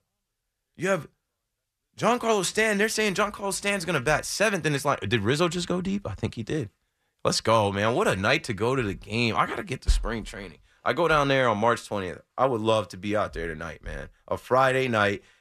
You have john carlos stan they're saying john carlos stan's going to bat seventh and it's like did rizzo just go deep i think he did let's go man what a night to go to the game i gotta get to spring training i go down there on march 20th i would love to be out there tonight man a friday night